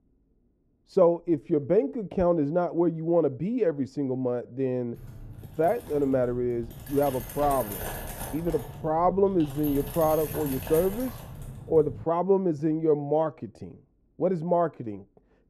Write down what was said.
So, if your bank account is not where you want to be every single month, then the fact of the matter is you have a problem. Either the problem is in your product or your service, or the problem is in your marketing. What is marketing?